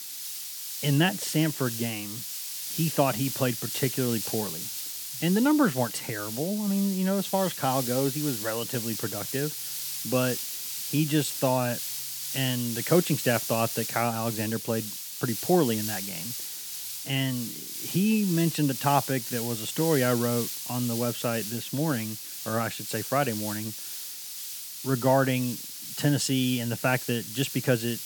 In that Samford game, he thought he played particularly poorly. And the numbers weren't terrible. I mean, you know, as far as Kyle goes, he was relatively productive. But he just thought, and the coaching staff thought that Kyle Alexander played pretty poorly in that game. And he mentioned a topic that was a story I wrote on the website this morning, or I should say Friday morning, regarding Tennessee and the fact that just because it,